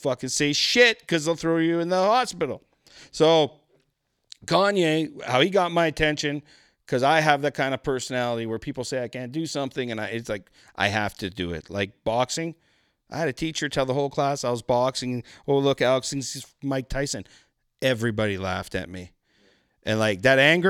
say shit because they'll throw you in the hospital. So Kanye, how he got my attention, because I have that kind of personality where people say I can't do something and I, it's like I have to do it. Like boxing, I had a teacher tell the whole class I was boxing. Oh, look, Alex Mike Tyson. Everybody laughed at me. And like that